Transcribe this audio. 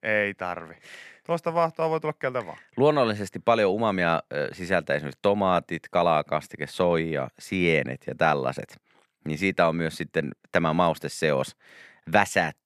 Ei tarvi. Tuosta vaahtoa voi tulla keltä vaan. Luonnollisesti paljon umamia sisältää esimerkiksi tomaatit, kalakastike, soija, sienet ja tällaiset. Niin siitä on myös sitten tämä mausteseos